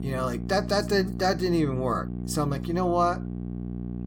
You know, like that, that, did, that didn't even work. So I'm like, you know what?